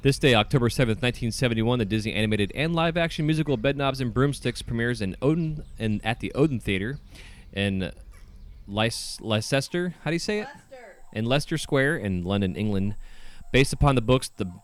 this day, October seventh, nineteen seventy one, the Disney animated and live action musical Bedknobs and Broomsticks premieres in Odin and at the Odin Theater in Lice, Leicester. How do you say it? What? In Leicester Square in London, England, based upon the books The